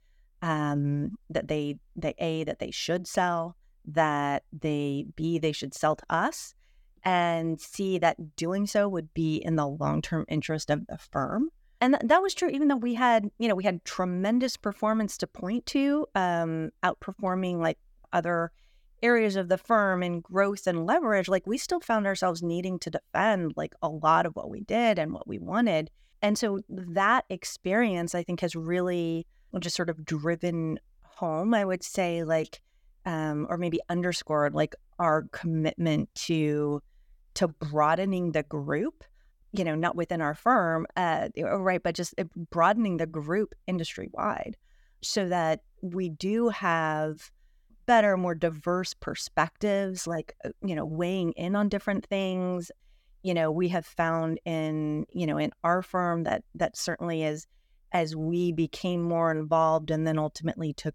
um, that they they a that they should sell that they be they should sell to us and C, that doing so would be in the long term interest of the firm and th- that was true, even though we had, you know, we had tremendous performance to point to um, outperforming like other areas of the firm and growth and leverage, like we still found ourselves needing to defend like a lot of what we did and what we wanted. And so that experience, I think, has really just sort of driven home, I would say, like um, or maybe underscored like our commitment to to broadening the group you know not within our firm uh, right but just broadening the group industry wide so that we do have better more diverse perspectives like you know weighing in on different things you know we have found in you know in our firm that that certainly is as, as we became more involved and then ultimately